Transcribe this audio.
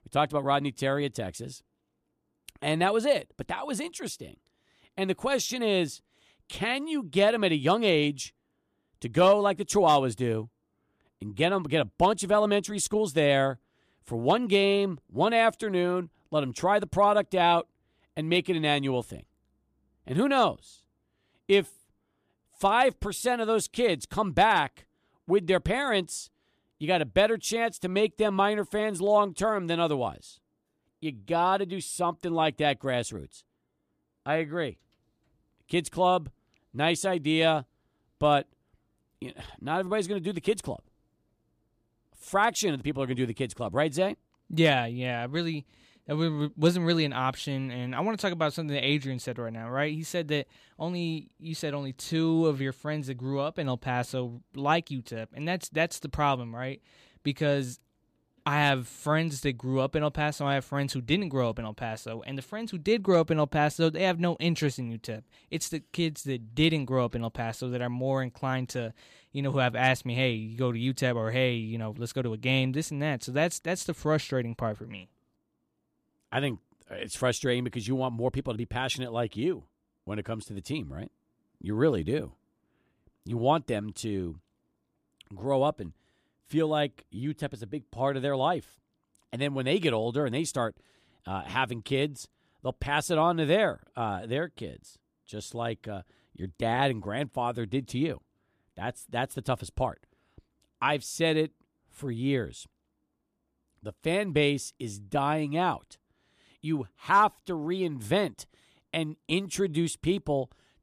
we talked about rodney terry at texas and that was it but that was interesting and the question is can you get him at a young age to go like the chihuahuas do and get him get a bunch of elementary schools there for one game one afternoon let him try the product out and make it an annual thing and who knows if 5% of those kids come back with their parents you got a better chance to make them minor fans long term than otherwise you got to do something like that grassroots i agree kids club nice idea but you know, not everybody's gonna do the kids club a fraction of the people are gonna do the kids club right zay yeah yeah really it wasn't really an option. And I want to talk about something that Adrian said right now, right? He said that only, you said only two of your friends that grew up in El Paso like UTEP. And that's that's the problem, right? Because I have friends that grew up in El Paso. I have friends who didn't grow up in El Paso. And the friends who did grow up in El Paso, they have no interest in UTEP. It's the kids that didn't grow up in El Paso that are more inclined to, you know, who have asked me, hey, you go to UTEP or hey, you know, let's go to a game, this and that. So that's that's the frustrating part for me. I think it's frustrating because you want more people to be passionate like you when it comes to the team, right? You really do. You want them to grow up and feel like UTEP is a big part of their life, and then when they get older and they start uh, having kids, they'll pass it on to their uh, their kids, just like uh, your dad and grandfather did to you. That's that's the toughest part. I've said it for years. The fan base is dying out. You have to reinvent and introduce people